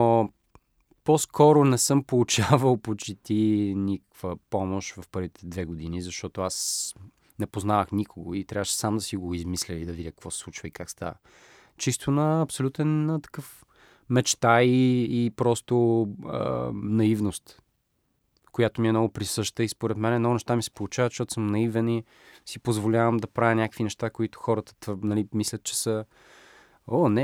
по-скоро не съм получавал почти никаква помощ в първите две години, защото аз не познавах никого и трябваше сам да си го измисля и да видя какво се случва и как става. Чисто на абсолютен на такъв мечта и, и просто е, наивност, която ми е много присъща и според мен много неща ми се получават, защото съм наивен и си позволявам да правя някакви неща, които хората нали, мислят, че са О, не,